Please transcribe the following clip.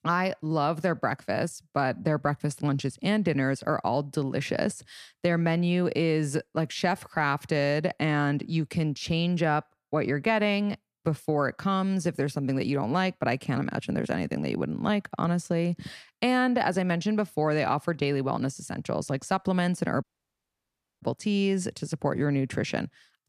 I love their breakfast, but their breakfast, lunches, and dinners are all delicious. Their menu is like chef crafted and you can change up. What you're getting before it comes, if there's something that you don't like, but I can't imagine there's anything that you wouldn't like, honestly. And as I mentioned before, they offer daily wellness essentials like supplements and herbal teas to support your nutrition.